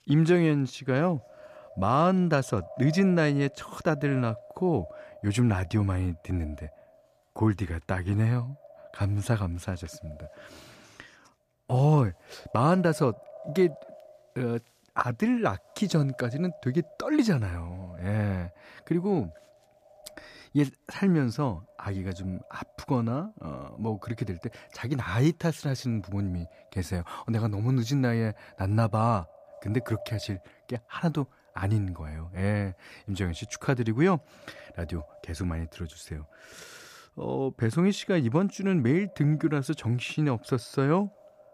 임정현 씨가요, 마흔 다섯 늦은 나이에 첫아들 낳고 요즘 라디오 많이 듣는데 골디가 딱이네요. 감사 감사하셨습니다. 어, 마흔 다섯. 이게, 어, 아들 낳기 전까지는 되게 떨리잖아요. 예. 그리고, 얘 살면서 아기가 좀 아프거나, 어, 뭐, 그렇게 될 때, 자기 나이 탓을 하시는 부모님이 계세요. 어, 내가 너무 늦은 나이에 낳나봐. 근데 그렇게 하실 게 하나도 아닌 거예요. 예. 임정현 씨 축하드리고요. 라디오 계속 많이 들어주세요. 어, 배송희 씨가 이번 주는 매일 등교라서 정신이 없었어요?